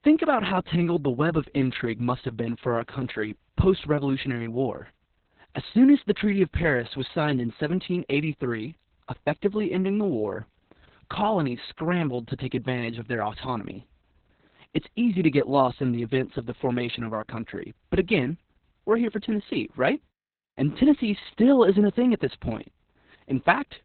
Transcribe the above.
Think about how tangled the web of intrigue must have been for our country post Revolutionary War. As soon as the Treaty of Paris was signed in seventeen eighty three, effectively ending the war, colonies scrambled to take advantage of their autonomy. It's easy to get lost in the events of the formation of our country, but again, we're here for Tennessee, right? And Tennessee still isn't a thing at this point; in fact,